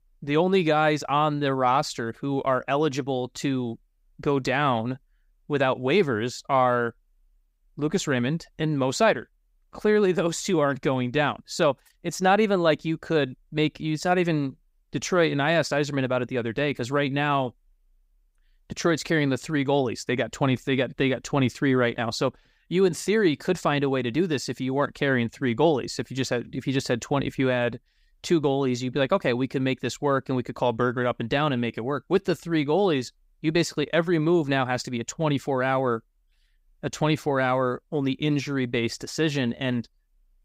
the only guys on their roster who are eligible to go down. Without waivers, are Lucas Raymond and Mo Sider? Clearly, those two aren't going down. So it's not even like you could make. It's not even Detroit. And I asked Eiserman about it the other day because right now Detroit's carrying the three goalies. They got twenty. They got they got twenty three right now. So you, in theory, could find a way to do this if you weren't carrying three goalies. If you just had if you just had twenty. If you had two goalies, you'd be like, okay, we could make this work, and we could call burger up and down and make it work with the three goalies. You basically, every move now has to be a 24 hour, a 24 hour only injury based decision. And